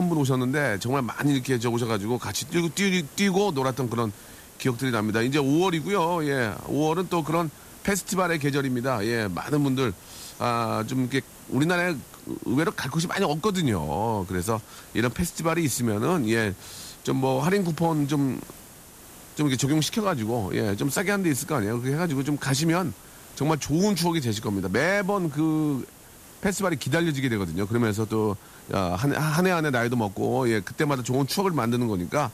분 오셨는데, 정말 많이 이렇게 오셔가지고 같이 뛰고, 뛰고 뛰고 놀았던 그런, 기억들이 납니다. 이제 5월이고요 예, 5월은 또 그런 페스티벌의 계절입니다. 예, 많은 분들. 아, 좀 이렇게, 우리나라에 의외로 갈 곳이 많이 없거든요. 그래서 이런 페스티벌이 있으면은, 예. 좀 뭐, 할인 쿠폰 좀, 좀 이렇게 적용시켜가지고, 예. 좀 싸게 한데 있을 거 아니에요. 그렇게 해가지고 좀 가시면 정말 좋은 추억이 되실 겁니다. 매번 그, 패스발이 기다려지게 되거든요. 그러면서또한해한해한해 한해 나이도 먹고 예, 그때마다 좋은 추억을 만드는 거니까